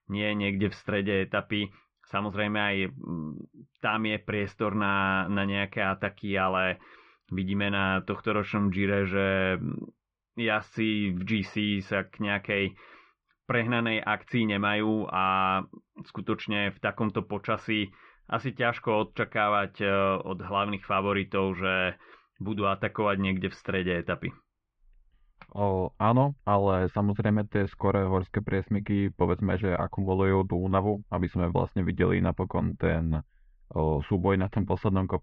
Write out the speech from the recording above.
nie niekde v strede etapy. Samozrejme aj tam je priestor na, na, nejaké ataky, ale vidíme na tohto ročnom Gire, že jazci v GC sa k nejakej prehnanej akcii nemajú a skutočne v takomto počasí asi ťažko odčakávať od hlavných favoritov, že budú atakovať niekde v strede etapy. O, áno, ale samozrejme tie skoré horské priesmyky, povedzme, že akumulujú do únavu, aby sme vlastne videli napokon ten súboj na tom poslednom